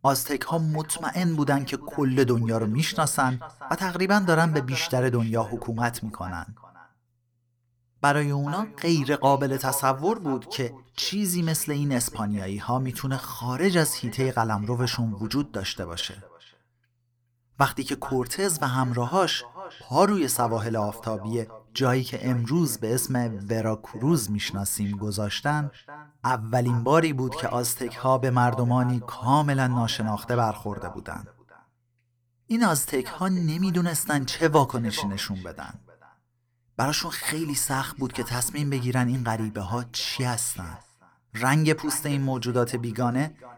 آستیک ها مطمئن بودند که کل دنیا رو میشناسن و تقریبا دارن به بیشتر دنیا حکومت میکنن. برای اونا غیر قابل تصور بود که چیزی مثل این اسپانیایی ها میتونه خارج از هیته قلمروشون وجود داشته باشه. وقتی که کورتز و همراهاش پا روی سواحل آفتابی جایی که امروز به اسم وراکروز میشناسیم گذاشتن اولین باری بود که آزتک ها به مردمانی کاملا ناشناخته برخورده بودند. این آزتک ها نمیدونستن چه واکنشی نشون بدن براشون خیلی سخت بود که تصمیم بگیرن این غریبه ها چی هستن رنگ پوست این موجودات بیگانه